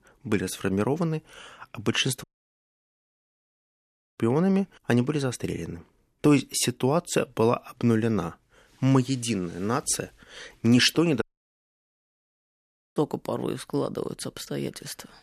были сформированы. А большинство суперспионами, они были застрелены. То есть ситуация была обнулена. Мы единая нация, ничто не должно жестоко порой складываются обстоятельства.